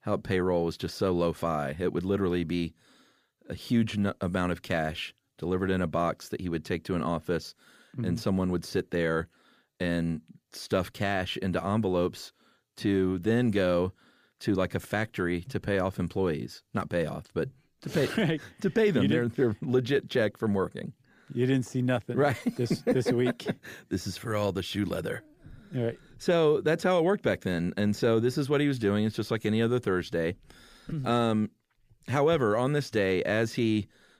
how payroll was just so lo-fi. It would literally be a huge n- amount of cash delivered in a box that he would take to an office mm-hmm. and someone would sit there and stuff cash into envelopes to then go to like a factory to pay off employees, not pay off, but to pay, right. to pay them their, their legit check from working. You didn't see nothing, right? this, this week, this is for all the shoe leather, right. So that's how it worked back then, and so this is what he was doing. It's just like any other Thursday. Mm-hmm. Um, however, on this day, as he